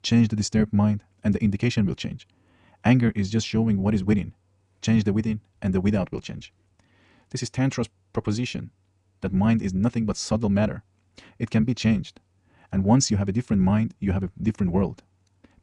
Change the disturbed mind, and the indication will change. Anger is just showing what is within. Change the within and the without will change. This is Tantra's proposition that mind is nothing but subtle matter. It can be changed. And once you have a different mind, you have a different world.